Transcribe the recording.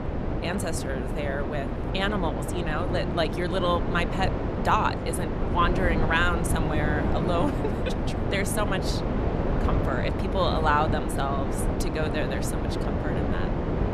Ancestors there with animals, you know. Let like your little my pet dot isn't wandering around somewhere alone. there's so much comfort if people allow themselves to go there. There's so much comfort in that